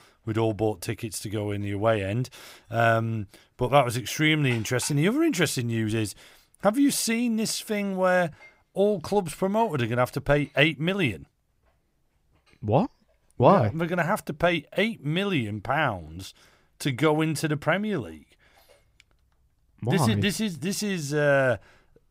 we'd all bought tickets to go in the away end. Um, but that was extremely interesting. The other interesting news is: have you seen this thing where all clubs promoted are going to have to pay eight million? What? Why? Yeah, they are going to have to pay eight million pounds to go into the Premier League. Why? This is this is this is